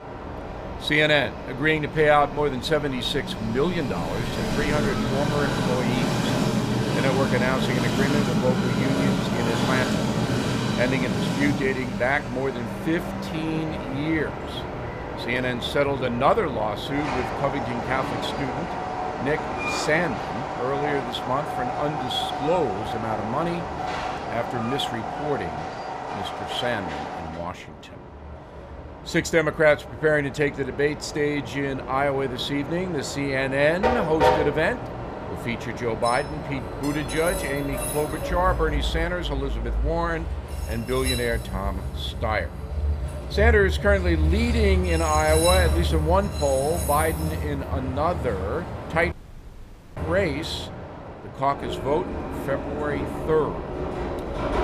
CNN agreeing to pay out more than $76 million to 300 former employees. The network announcing an agreement with local unions in Atlanta, ending a dispute dating back more than 15 years. CNN settled another lawsuit with Covington Catholic student. Nick Sandman earlier this month for an undisclosed amount of money after misreporting Mr. Sandman in Washington. Six Democrats are preparing to take the debate stage in Iowa this evening. The CNN hosted event will feature Joe Biden, Pete Buttigieg, Amy Klobuchar, Bernie Sanders, Elizabeth Warren, and billionaire Tom Steyer. Sanders currently leading in Iowa, at least in one poll, Biden in another. Tight race, the caucus vote, February 3rd.